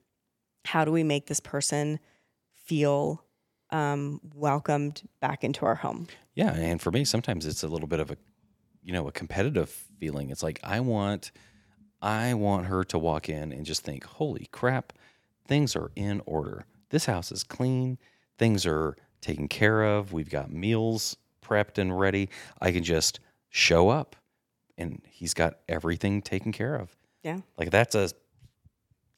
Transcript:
How do we make this person feel um, welcomed back into our home? Yeah, and for me, sometimes it's a little bit of a, you know, a competitive feeling. It's like I want, I want her to walk in and just think, holy crap, things are in order. This house is clean. Things are taken care of. We've got meals prepped and ready. I can just show up, and he's got everything taken care of yeah like that's a